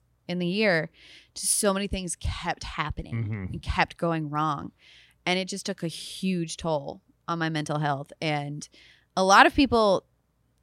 in the year just so many things kept happening mm-hmm. and kept going wrong and it just took a huge toll on my mental health and a lot of people